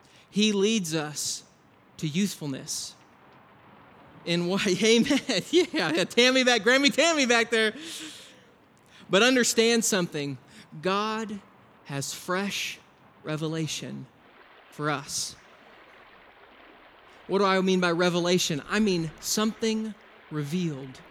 He leads us to youthfulness. And why, amen. yeah, tammy back, Grammy, Tammy back there. But understand something. God has fresh revelation for us. What do I mean by revelation? I mean something revealed.